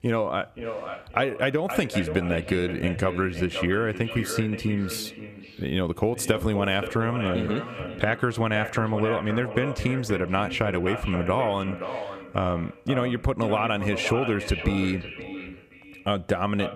you know, I, I, I don't think he's been that good in coverage this year. I think we've seen teams, you know, the Colts definitely went after him. The mm-hmm. Packers went after him a little. I mean, there have been teams that have not shied away from him at all. And, um, you know, you're putting a lot on his shoulders to be a dominant